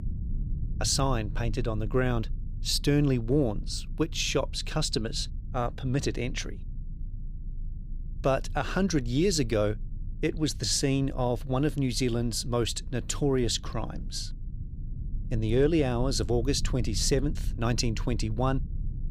A sign painted on the ground sternly warns which shop's customers are permitted entry. But a hundred years ago, it was the scene of one of New Zealand's most notorious crimes. In the early hours of August twenty seventh, nineteen twenty one,